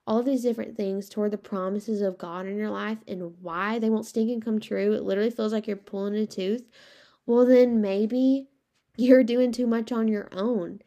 all these different things toward the promises of God in your life and why they won't stink and come true, it literally feels like you're pulling a tooth. Well, then maybe you're doing too much on your own.